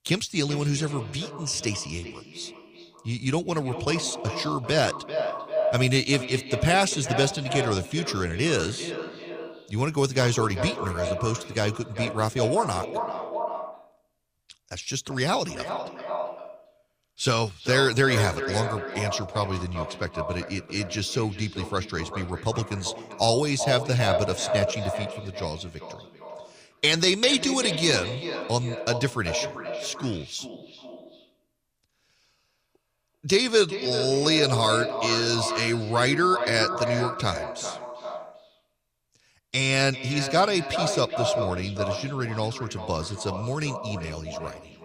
Kemp's the only one who's ever beaten Stacey Abrams. You, you don't want to replace a sure bet. I mean, if, if the past is the best indicator of the future, and it is, you want to go with the guy who's already beaten her as opposed to the guy who couldn't beat Raphael Warnock. That's just the reality of it. So there, there you have it. Longer answer, probably, than you expected, but it, it, it just so deeply frustrates me. Republicans always have the habit of snatching defeat from the jaws of victory. And they may do it again on a different issue schools. David Leonhardt is a writer at the New York Times. And he's got a piece up this morning that is generating all sorts of buzz. It's a morning email he's writing.